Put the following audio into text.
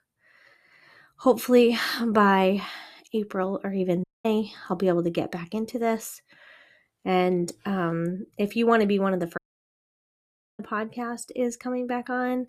Hopefully, by April or even May, I'll be able to get back into this. And um, if you want to be one of the first the podcast is coming back on,